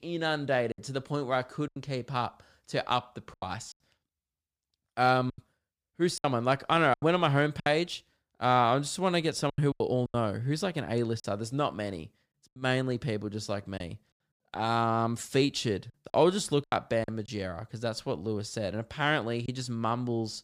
inundated... To the point where I couldn't keep up... To up the price... Um... Who's someone? Like... I don't know... I went on my homepage... Uh, I just want to get someone who will all know. Who's like an A-lister? There's not many. It's mainly people just like me. Um, featured. I'll just look up Bam Majera because that's what Lewis said. And apparently he just mumbles